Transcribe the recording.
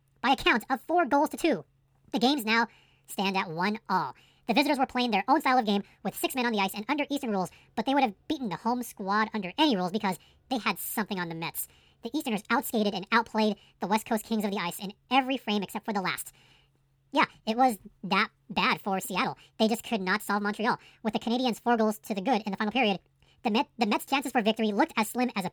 by a count of four goals to two. The games now stand at one all. The visitors were playing their own style of game with six men on the ice and under Eastern rules, but they would have beaten the home squad under any rules because they had something on the Mets. The Easterners outskated and outplayed. The West Coast Kings of the Ice in every frame except for the last. Yeah, it was that bad for Seattle. They just could not solve Montreal. With the Canadians' four goals to the good in the final period, the Met the Mets chances for victory looked as slim as a